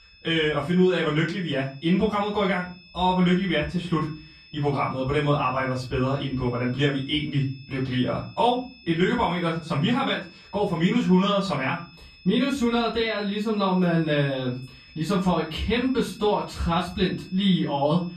at finde ud af, hvor lykkelig vi er, inden programmet går i gang, og hvor lykkelig vi er til slut i programmet. Og på den måde arbejder os bedre ind på, hvordan bliver vi egentlig lykkeligere. Og et lykkebarometer, som vi har valgt, går fra minus 100, som er... Minus 100, det er ligesom, når man øh, ligesom får en kæmpe stor træsblind lige i året